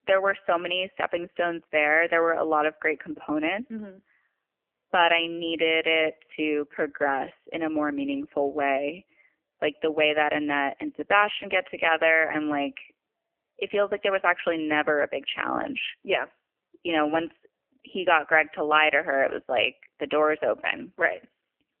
there were so many stepping stones there. There were a lot of great components, mm-hmm. but I needed it to progress in a more meaningful way. Like the way that Annette and Sebastian get together. I'm like, it feels like there was actually never a big challenge. Yeah. You know, once he got Greg to lie to her, it was like the doors open. Right.